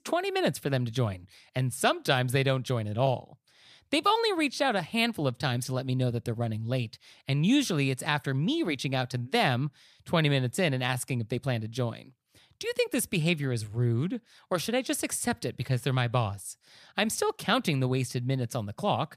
20 minutes for them to join, and sometimes they don't join at all. They've only reached out a handful of times to let me know that they're running late, and usually it's after me reaching out to them 20 minutes in and asking if they plan to join. Do you think this behavior is rude? Or should I just accept it because they're my boss? I'm still counting the wasted minutes on the clock,